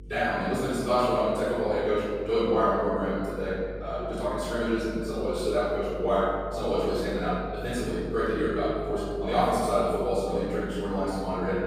down. And listening to some thoughts from Tech Football head coach Joey McGuire on the program today. Uh, we're just talking scrimmages and, and some of what has stood out to Coach McGuire, some of what's really standing out defensively. Great to hear about. But of course, on the offensive side of the football, some really intriguing storylines to monitor head,